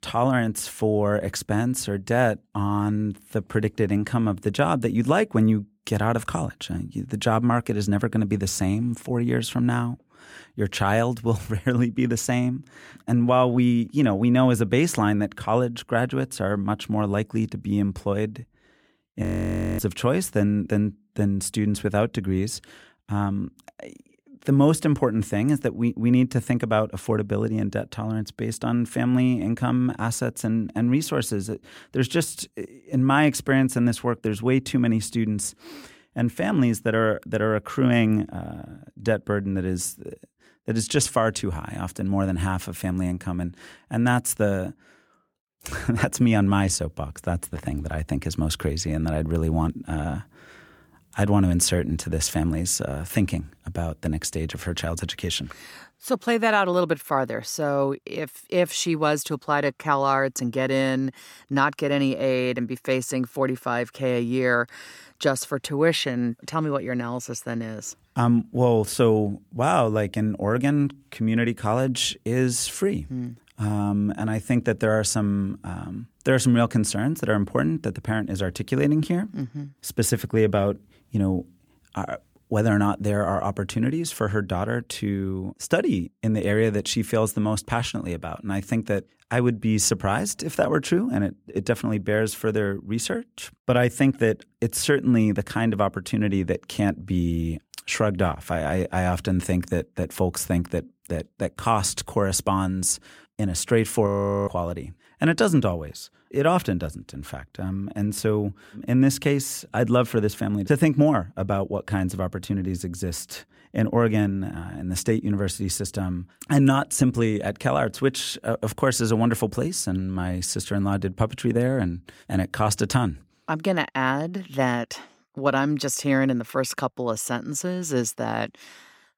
tolerance for expense or debt on the predicted income of the job that you'd like when you get out of college. The job market is never going to be the same 4 years from now your child will rarely be the same and while we you know we know as a baseline that college graduates are much more likely to be employed in jobs of choice than than than students without degrees um, the most important thing is that we, we need to think about affordability and debt tolerance based on family income assets and, and resources there's just in my experience in this work there's way too many students and families that are that are accruing uh, debt burden that is that is just far too high, often more than half of family income, and, and that's the that's me on my soapbox. That's the thing that I think is most crazy, and that I'd really want uh, I'd want to insert into this family's uh, thinking about the next stage of her child's education. So play that out a little bit farther. So if if she was to apply to CalArts and get in, not get any aid, and be facing forty five k a year. Just for tuition, tell me what your analysis then is. Um, well, so wow, like in Oregon, community college is free, mm. um, and I think that there are some um, there are some real concerns that are important that the parent is articulating here, mm-hmm. specifically about you know. Our, whether or not there are opportunities for her daughter to study in the area that she feels the most passionately about, and I think that I would be surprised if that were true, and it, it definitely bears further research. But I think that it's certainly the kind of opportunity that can't be shrugged off. I, I, I often think that that folks think that that that cost corresponds. In a straightforward quality. And it doesn't always. It often doesn't, in fact. Um, and so, in this case, I'd love for this family to think more about what kinds of opportunities exist in Oregon, uh, in the state university system, and not simply at Arts, which, uh, of course, is a wonderful place. And my sister in law did puppetry there, and, and it cost a ton. I'm going to add that what I'm just hearing in the first couple of sentences is that